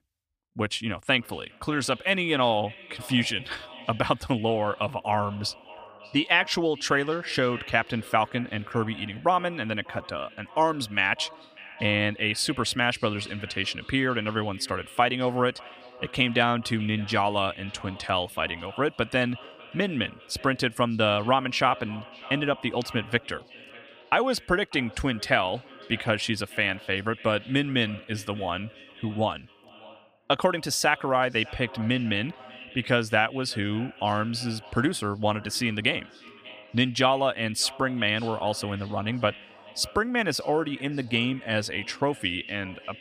which, you know, thankfully clears up any and all confusion about the lore of ARMS. The actual trailer showed Captain Falcon and Kirby eating ramen, and then it cut to an arms match, and a Super Smash Brothers invitation appeared, and everyone started fighting over it. It came down to Ninjala and Twintel fighting over it, but then Min Min sprinted from the ramen shop and ended up the ultimate victor. I was predicting Twintel because she's a fan favorite, but Min Min is the one who won. According to Sakurai, they picked Min Min because that was who arms' producer wanted to see in the game ninjala and springman were also in the running but springman is already in the game as a trophy and